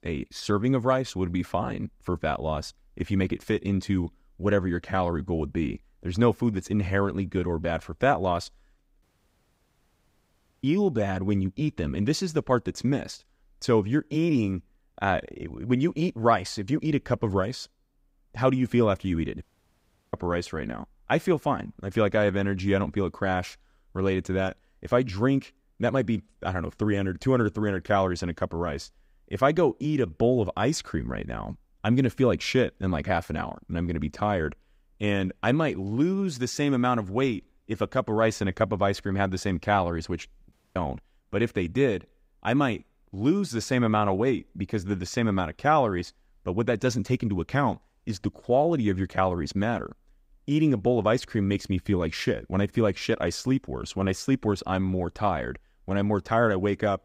A serving of rice would be fine for fat loss if you make it fit into whatever your calorie goal would be. There's no food that's inherently good or bad for fat loss, feel bad when you eat them. And this is the part that's missed. So, if you're eating, uh, when you eat rice, if you eat a cup of rice, how do you feel after you eat it? If cup of rice right now, I feel fine. I feel like I have energy. I don't feel a crash related to that. If I drink, that might be i don't know 300 200 300 calories in a cup of rice if i go eat a bowl of ice cream right now i'm going to feel like shit in like half an hour and i'm going to be tired and i might lose the same amount of weight if a cup of rice and a cup of ice cream had the same calories which don't but if they did i might lose the same amount of weight because they're the same amount of calories but what that doesn't take into account is the quality of your calories matter eating a bowl of ice cream makes me feel like shit when i feel like shit i sleep worse when i sleep worse i'm more tired when I'm more tired, I wake up